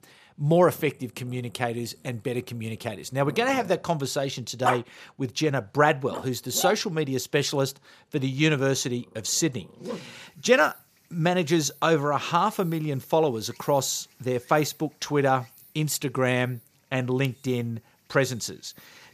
more effective communicators and better communicators. Now, we're going to have that conversation today with Jenna Bradwell, who's the social media specialist for the University of Sydney. Jenna manages over a half a million followers across their Facebook, Twitter, Instagram, and LinkedIn presences.